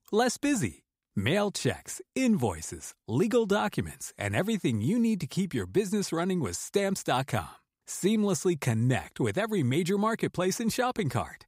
less busy. Mail checks, invoices, legal documents, and everything you need to keep your business running with Stamps.com seamlessly connect with every major marketplace and shopping cart.